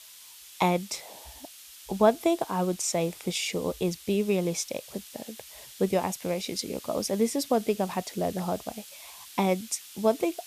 And one thing I would say for sure is be realistic with them, with your aspirations and your goals. And this is one thing I've had to learn the hard way. And one thing